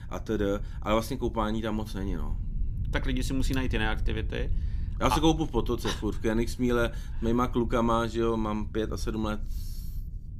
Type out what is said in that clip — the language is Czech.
a ale vlastně koupání tam moc není, no. Tak lidi si musí najít jiné aktivity. Já se a... koupu v potoce furt, v Kenix s mýma klukama, že jo, mám pět a sedm let